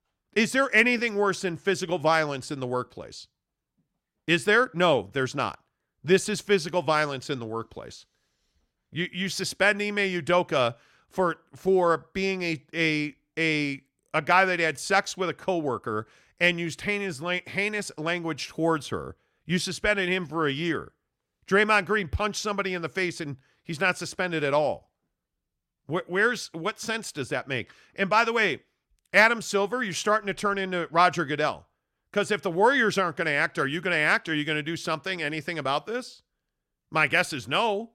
Is there anything worse than physical violence in the workplace? Is there? No, there's not. This is physical violence in the workplace. You you suspend Ime Udoka for for being a, a a a guy that had sex with a co-worker and used heinous heinous language towards her. You suspended him for a year. Draymond Green punched somebody in the face and he's not suspended at all. Where, where's what sense does that make? And by the way. Adam Silver, you're starting to turn into Roger Goodell. Because if the Warriors aren't going to act, are you going to act? Are you going to do something, anything about this? My guess is no.